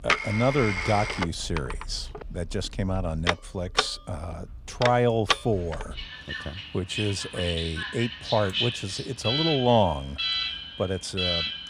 another docu series that just came out on netflix uh, trial four okay. which is a eight part which is it's a little long but it's a,